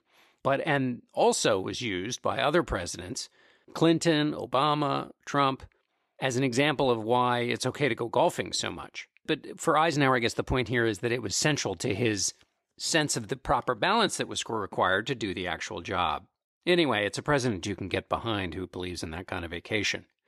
But, and also was used by other presidents, Clinton, Obama, Trump, as an example of why it's okay to go golfing so much. But for Eisenhower, I guess the point here is that it was central to his sense of the proper balance that was required to do the actual job. Anyway, it's a president you can get behind who believes in that kind of vacation.